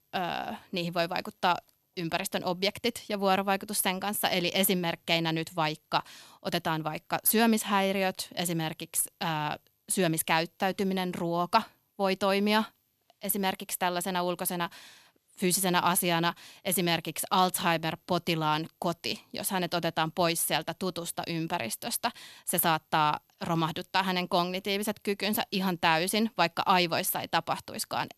ö, niihin voi vaikuttaa ympäristön objektit ja vuorovaikutus sen kanssa. Eli esimerkkeinä nyt vaikka otetaan vaikka syömishäiriöt, esimerkiksi äh, syömiskäyttäytyminen, ruoka voi toimia esimerkiksi tällaisena ulkoisena, fyysisenä asiana, esimerkiksi Alzheimer-potilaan koti, jos hänet otetaan pois sieltä tutusta ympäristöstä. Se saattaa romahduttaa hänen kognitiiviset kykynsä ihan täysin, vaikka aivoissa ei tapahtuiskaan